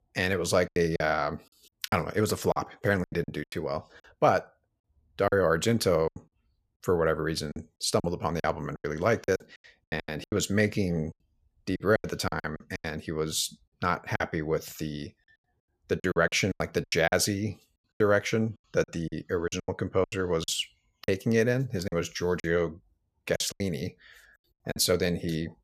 and it was like a uh, I don't know it was a flop apparently it didn't do too well but Dario Argento for whatever reason stumbled upon the album and really liked it and he was making Deep Red at the time and he was not happy with the the direction like the jazzy direction that the original composer was taking it in his name was Giorgio gaslini and so then he